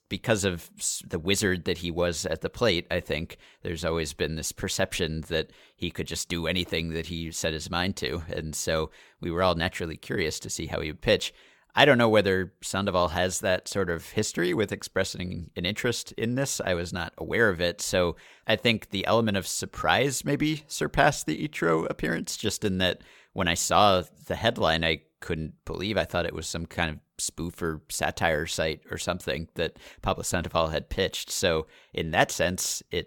because of the wizard that he was at the plate I think there's always been this perception that he could just do anything that he set his mind to and so we were all naturally curious to see how he would pitch i don't know whether sandoval has that sort of history with expressing an interest in this i was not aware of it so i think the element of surprise maybe surpassed the itro appearance just in that when i saw the headline i couldn't believe i thought it was some kind of Spoof or satire site or something that Pablo Sandoval had pitched. So in that sense,